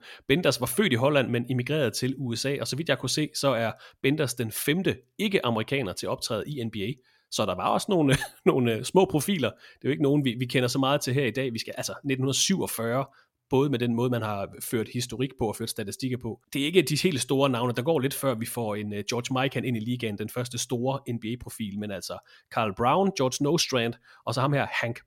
Benders var født i Holland, men immigrerede til USA, og så vidt jeg kunne se, så er Benders den femte ikke-amerikaner til optræde i NBA. Så der var også nogle, nogle små profiler. Det er jo ikke nogen, vi, vi kender så meget til her i dag. Vi skal altså 1947 både med den måde, man har ført historik på og ført statistikker på. Det er ikke de helt store navne. Der går lidt før, vi får en uh, George Mike ind i ligaen, den første store NBA-profil, men altså Carl Brown, George Nostrand, og så ham her, Hank